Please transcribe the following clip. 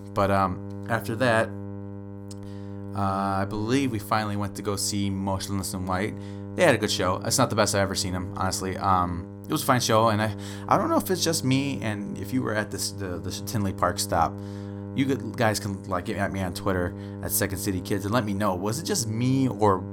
But um, after that, uh, I believe we finally went to go see Motionless in White. They had a good show. It's not the best I've ever seen them, honestly. Um, it was a fine show, and I, I don't know if it's just me, and if you were at the the, the Tinley Park stop, you could, guys can like get at me on Twitter at Second City Kids and let me know. Was it just me, or